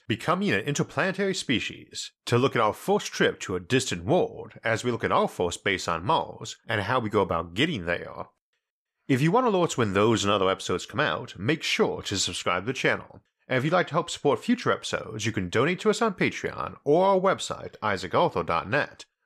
Becoming an Interplanetary Species, to look at our first trip to a distant world as we look at our first base on Mars and how we go about getting there. If you want alerts when those and other episodes come out, make sure to subscribe to the channel. And if you'd like to help support future episodes, you can donate to us on Patreon or our website, isaacarthur.net.